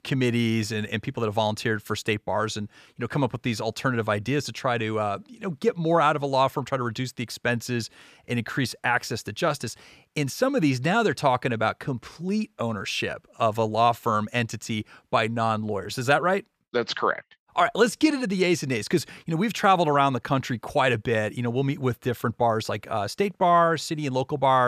committees and, and people that have volunteered for state bars and you know come up with these alternative ideas to try to uh, you know get more out of a law firm, try to reduce the expenses and increase access to justice. In some of these now, they're talking about complete ownership of a law firm entity by non-lawyers. Is that right? That's correct. All right, let's get into the yeas because you know we've traveled around the country quite a bit. You know, we'll meet with different bars, like uh, state bars, city and local